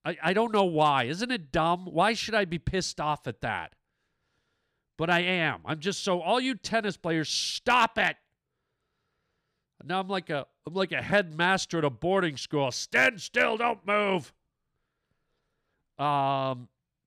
I, I don't know why. Isn't it dumb? Why should I be pissed off at that? But I am. I'm just so all you tennis players, stop it. Now I'm like a I'm like a headmaster at a boarding school. Stand still, don't move. Um